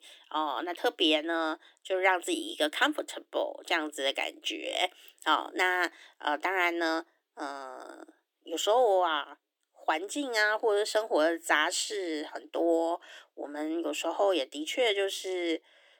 哦。那特别呢，就让自己一个 comfortable 这样子的感觉。哦，那呃，当然呢，呃，有时候啊。环境啊，或者生活杂事很多，我们有时候也的确就是，